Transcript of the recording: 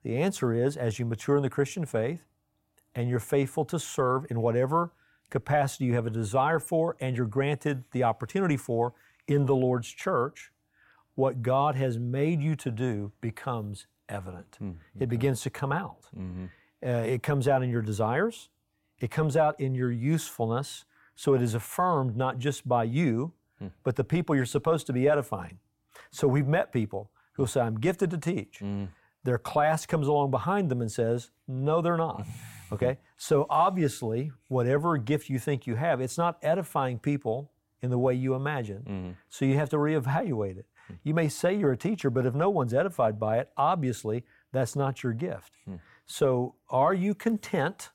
the answer is as you mature in the Christian faith and you're faithful to serve in whatever capacity you have a desire for and you're granted the opportunity for in the Lord's church, what God has made you to do becomes evident. Mm-hmm. It begins to come out. Mm-hmm. Uh, it comes out in your desires, it comes out in your usefulness. So it is affirmed not just by you, mm. but the people you're supposed to be edifying. So we've met people. Who say I'm gifted to teach? Mm. Their class comes along behind them and says, "No, they're not." okay, so obviously, whatever gift you think you have, it's not edifying people in the way you imagine. Mm-hmm. So you have to reevaluate it. Mm-hmm. You may say you're a teacher, but if no one's edified by it, obviously that's not your gift. Mm-hmm. So are you content?